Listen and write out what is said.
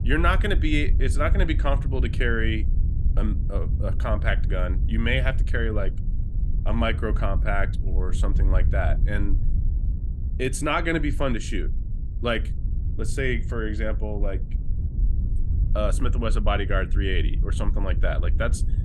you're not going to be, it's not going to be comfortable to carry a, a, a compact gun. You may have to carry like a micro compact or something like that. And it's not going to be fun to shoot. Like, let's say, for example, like, uh, Smith and Wesson Bodyguard 380 or something like that. Like that's